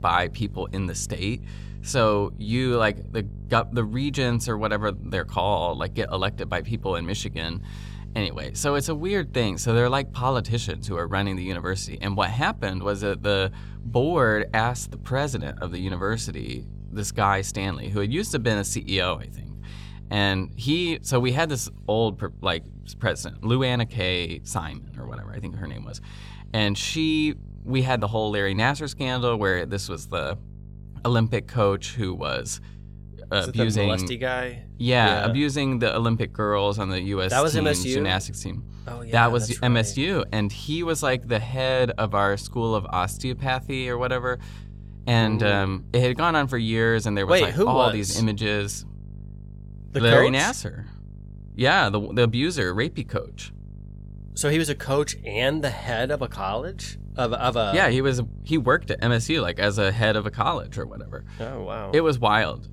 by people in the state. So you like the got, the regents or whatever they're called like get elected by people in Michigan. Anyway, so it's a weird thing. So they're like politicians who are running the university. And what happened was that the board asked the president of the university, this guy, Stanley, who had used to have been a CEO, I think. And he so we had this old like president, Luana K. Simon or whatever I think her name was. And she we had the whole Larry Nasser scandal where this was the Olympic coach who was, uh, Is it abusing, the guy? Yeah, yeah, abusing the Olympic girls on the US team, gymnastics team. Oh, yeah, that was that's MSU, right. and he was like the head of our school of osteopathy or whatever. And um, it had gone on for years, and there was Wait, like, who all was? these images. The Larry coach? Nasser, yeah, the the abuser, rapey coach. So he was a coach and the head of a college. Yeah, he was he worked at MSU like as a head of a college or whatever. Oh wow. It was wild.